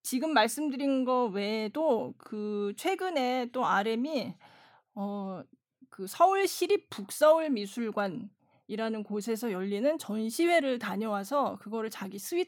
지금 말씀드린 거 외에도 그 최근에 또 rm이 어, 그 서울 시립 북서울 미술관이라는 곳에서 열리는 전시회를 다녀와서 그거를 자기